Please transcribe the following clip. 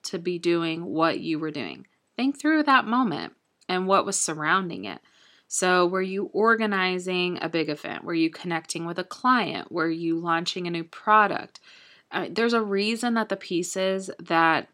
to be doing what you were doing? Think through that moment and what was surrounding it. So, were you organizing a big event? Were you connecting with a client? Were you launching a new product? Uh, there's a reason that the pieces that